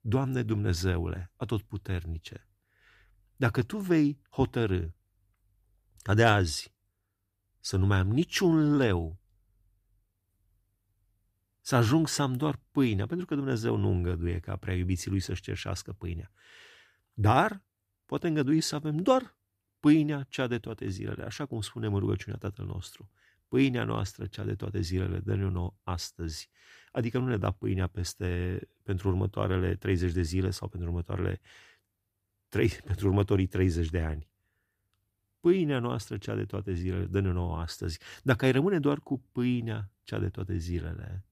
Doamne Dumnezeule, atotputernice, dacă tu vei hotărâ, ca de azi, să nu mai am niciun leu. Să ajung să am doar pâinea, pentru că Dumnezeu nu îngăduie ca prea iubiții lui să-și cerșească pâinea. Dar pot îngădui să avem doar pâinea cea de toate zilele, așa cum spunem în rugăciunea Tatăl nostru. Pâinea noastră cea de toate zilele, dă ne nou astăzi. Adică nu ne da pâinea peste, pentru următoarele 30 de zile sau pentru, următoarele 3, pentru următorii 30 de ani. Pâinea noastră, cea de toate zilele, dă-ne nouă astăzi. Dacă ai rămâne doar cu pâinea cea de toate zilele,